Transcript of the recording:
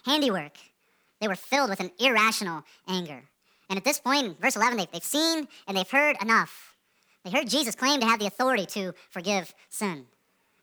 handiwork, they were filled with an irrational anger. And at this point, verse 11, they've, they've seen and they've heard enough. They heard Jesus claim to have the authority to forgive sin.